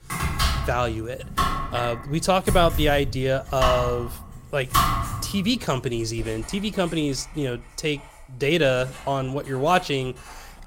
value it. Uh, we talk about the idea of like TV companies, even TV companies, you know, take. Data on what you're watching,